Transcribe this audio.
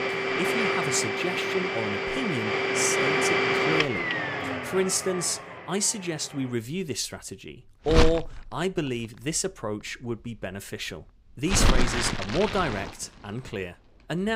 If you have a suggestion or an opinion, state it clearly. For instance, I suggest we review this strategy, or I believe this approach would be beneficial these phrases are more direct and clear and